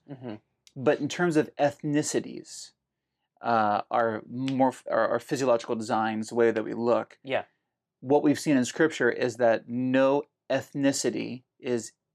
But in terms of ethnicities, uh, our, morph- our our physiological designs, the way that we look. Yeah. What we've seen in Scripture is that no ethnicity is